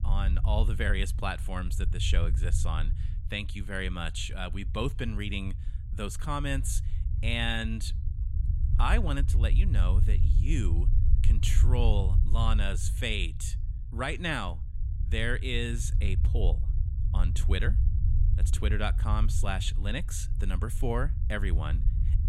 on all the various platforms that the show exists on, thank you very much. Uh, we've both been reading those comments and I wanted to let you know that you Control Lana's fate. Right now, there is a poll on Twitter. That's twitter.com slash Linux, the number four, everyone.